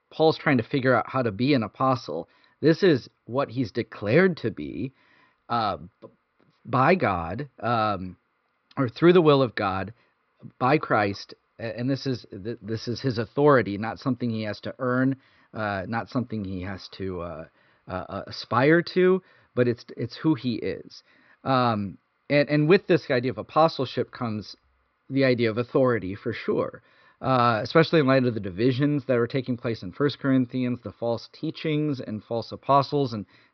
paul's trying to figure out how to be an apostle this is what he's declared to be uh, by god um, or through the will of god by christ and this is this is his authority not something he has to earn uh, not something he has to uh, uh, aspire to but it's it's who he is um, and, and with this idea of apostleship comes the idea of authority, for sure, uh, especially in light of the divisions that are taking place in 1 Corinthians, the false teachings and false apostles, and,